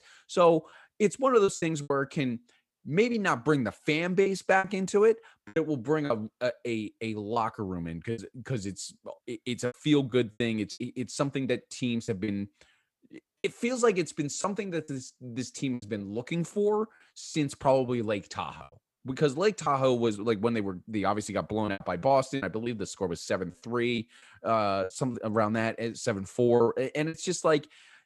so it's one of those things where it can maybe not bring the fan base back into it but it will bring a, a, a locker room in cuz cuz it's it's a feel good thing it's it's something that teams have been it feels like it's been something that this this team has been looking for since probably Lake Tahoe because Lake Tahoe was like when they were they obviously got blown out by Boston i believe the score was 7-3 uh something around that at 7-4 and it's just like